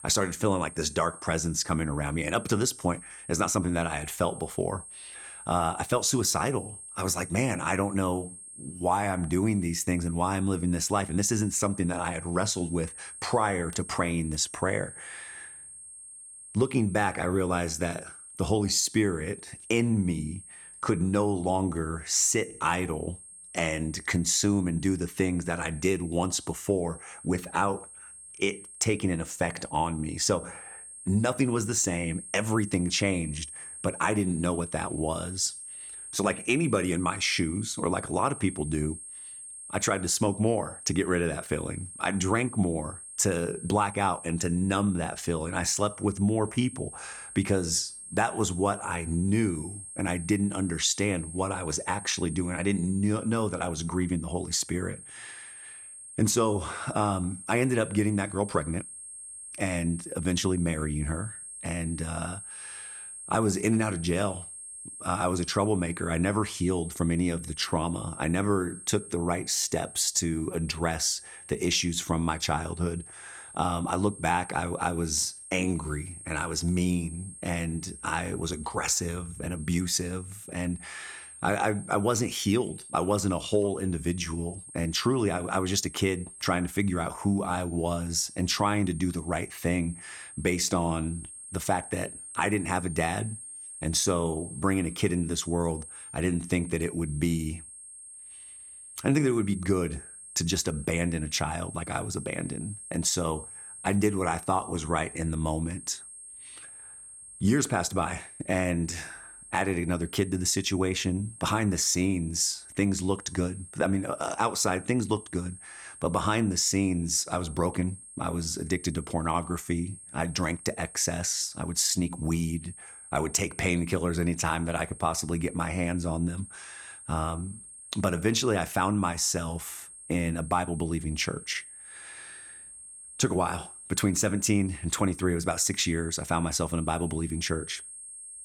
I started feeling like this dark presence coming around me. And up to this point, it's not something that I had felt before. Uh, I felt suicidal. I was like, man, I don't know why I'm doing these things and why I'm living this life. And this isn't something that I had wrestled with prior to praying this prayer. Looking back, I realized that the Holy Spirit in me. Could no longer sit idle and consume and do the things that I did once before without it taking an effect on me. So nothing was the same. Everything changed, but I didn't know what that was. So, like anybody in my shoes, or like a lot of people do, I tried to smoke more to get rid of that feeling. I drank more to black out and to numb that feeling. I slept with more people because. That was what I knew, and I didn't understand what I was actually doing. I didn't know that I was grieving the Holy Spirit. And so um, I ended up getting that girl pregnant and eventually marrying her. And uh, I was in and out of jail. Uh, I was a troublemaker. I never healed from any of the trauma, I never took the right steps to address the issues from my childhood. Um, I look back, I, I was angry and i was mean and i was aggressive and abusive and i I, I wasn't healed i wasn't a whole individual and truly I, I was just a kid trying to figure out who i was and trying to do the right thing based on the fact that i didn't have a dad and so bringing a kid into this world i didn't think that it would be i didn't think that it would be good to just abandon a child like i was abandoned and so I did what I thought was right in the moment. Years passed by and added another kid to the situation. Behind the scenes, things looked good. I mean, outside, things looked good. But behind the scenes, I was broken. I was addicted to pornography. I drank to excess. I would sneak weed. I would take painkillers anytime that I could possibly get my hands on them. Um, but eventually, I found myself in a Bible believing church. Took a while between 17 and 23, it was about six years. I found myself in a Bible-believing church.